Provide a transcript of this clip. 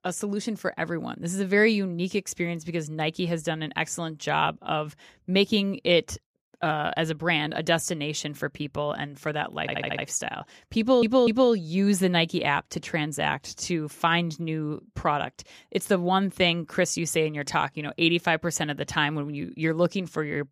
a solution for everyone. This is a very unique experience because Nike has done an excellent job of making it. Uh, as a brand, a destination for people and for that lifestyle. People use the Nike app to transact to find new product. It's the one thing, Chris, you say in your talk, you know eighty five percent of the time when you you're looking for your,